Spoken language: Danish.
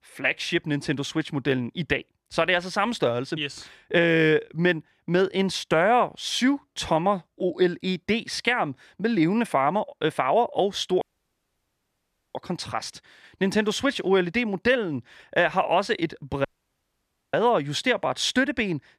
flagship-Nintendo Switch-modellen i dag. Så er det er altså samme størrelse. Yes. Øh, men med en større 7 tommer OLED skærm med levende farver og stor kontrast. Nintendo Switch OLED modellen har også et bredere justerbart støtteben